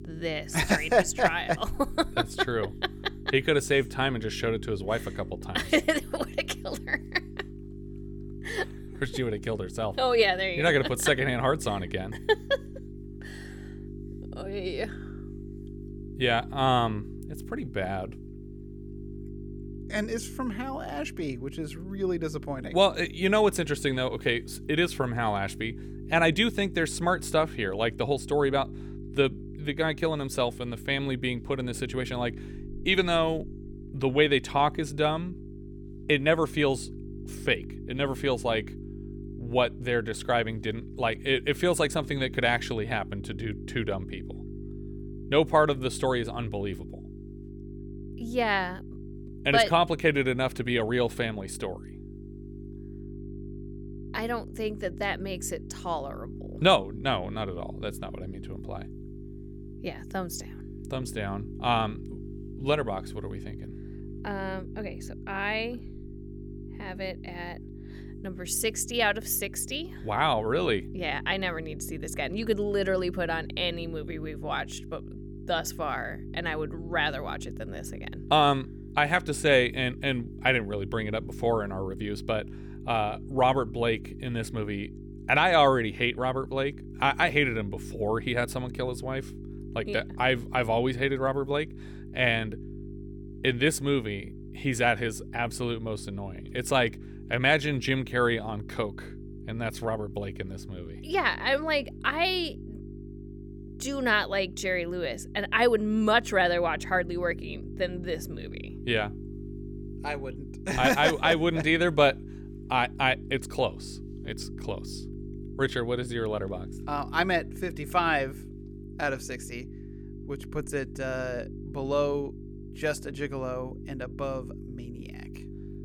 this during his trial. That's true. He could have saved time and just showed it to his wife a couple times. would have killed her. or she would have killed herself. Oh yeah, there you. You're go. not gonna put secondhand hearts on again. oh yeah, yeah. Yeah. Um. It's pretty bad. And it's from Hal Ashby, which is really disappointing. Well, you know what's interesting though. Okay, it is from Hal Ashby, and I do think there's smart stuff here, like the whole story about the the guy killing himself and the family being put in this situation, like even though the way they talk is dumb it never feels fake it never feels like what they're describing didn't like it, it feels like something that could actually happen to two dumb people no part of the story is unbelievable yeah and but it's complicated enough to be a real family story i don't think that that makes it tolerable no no not at all that's not what i mean to imply yeah thumbs down thumbs down um letterbox what are we thinking? Um, okay, so I have it at number sixty out of sixty. Wow, really? Yeah, I never need to see this again. You could literally put on any movie we've watched but thus far, and I would rather watch it than this again. Um, I have to say, and and I didn't really bring it up before in our reviews, but uh Robert Blake in this movie and I already hate Robert Blake. I, I hated him before he had someone kill his wife. Like yeah. that, I've I've always hated Robert Blake, and in this movie, he's at his absolute most annoying. It's like imagine Jim Carrey on Coke, and that's Robert Blake in this movie. Yeah, I'm like I do not like Jerry Lewis, and I would much rather watch Hardly Working than this movie. Yeah, I wouldn't. I, I, I wouldn't either, but I I it's close. It's close. Richard, what is your letterbox? Uh, I'm at fifty five. Out of sixty, which puts it uh, below Just a Gigolo and above Maniac.